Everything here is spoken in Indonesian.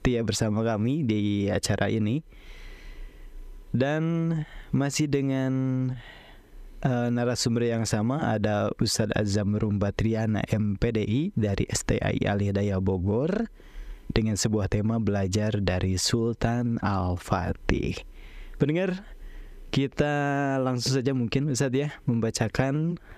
bersama kami di acara ini. Dan masih dengan uh, narasumber yang sama, ada Ustadz Azam Rumbatriana MPDI dari STAI Alihdaya Bogor dengan sebuah tema belajar dari Sultan Al Fatih. Mendengar kita langsung saja mungkin Ustadz ya membacakan